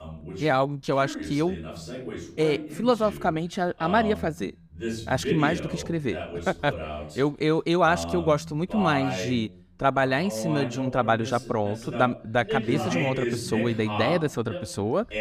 é algo que eu acho que eu, é, filosoficamente, amaria fazer. Acho que mais do que escrever. Eu, eu, eu acho que eu gosto muito mais de trabalhar em cima de um trabalho já pronto, da, da cabeça de uma outra pessoa e da ideia dessa outra pessoa,